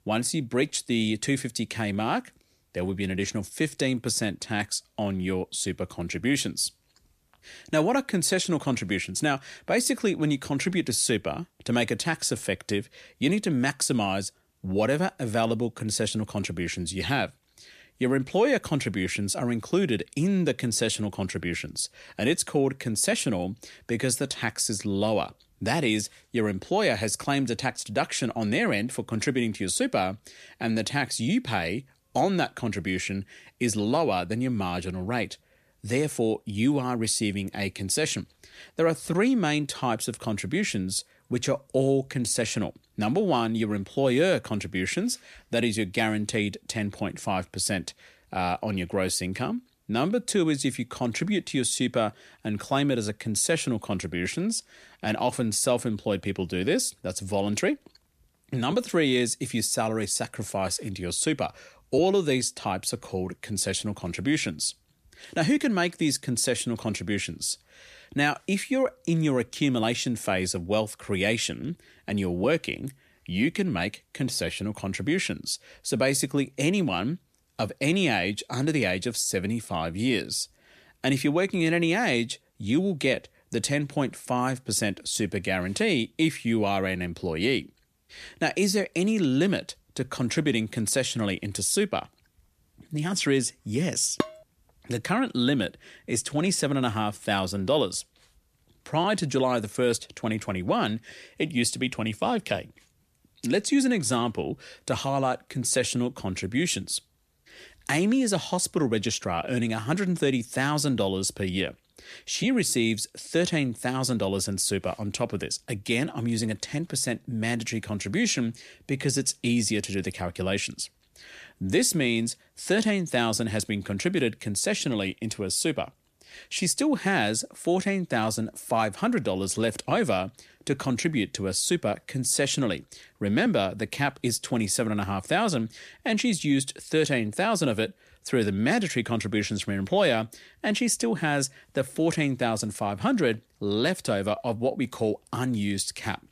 Once you breach the 250k mark, there will be an additional 15% tax on your super contributions. Now, what are concessional contributions? Now, basically, when you contribute to super to make a tax effective, you need to maximize whatever available concessional contributions you have. Your employer contributions are included in the concessional contributions, and it's called concessional because the tax is lower. That is, your employer has claimed a tax deduction on their end for contributing to your super, and the tax you pay on that contribution is lower than your marginal rate. Therefore, you are receiving a concession. There are three main types of contributions which are all concessional number one your employer contributions that is your guaranteed 10.5% uh, on your gross income number two is if you contribute to your super and claim it as a concessional contributions and often self-employed people do this that's voluntary number three is if you salary sacrifice into your super all of these types are called concessional contributions now who can make these concessional contributions now, if you're in your accumulation phase of wealth creation and you're working, you can make concessional contributions. So, basically, anyone of any age under the age of 75 years. And if you're working at any age, you will get the 10.5% super guarantee if you are an employee. Now, is there any limit to contributing concessionally into super? And the answer is yes. The current limit is twenty-seven and a half thousand dollars. Prior to July the first, twenty twenty-one, it used to be twenty-five k. Let's use an example to highlight concessional contributions. Amy is a hospital registrar earning one hundred and thirty thousand dollars per year. She receives thirteen thousand dollars in super on top of this. Again, I'm using a ten percent mandatory contribution because it's easier to do the calculations. This means $13,000 has been contributed concessionally into a super. She still has $14,500 left over to contribute to a super concessionally. Remember, the cap is $27,500, and she's used $13,000 of it through the mandatory contributions from her employer, and she still has the $14,500 left over of what we call unused cap.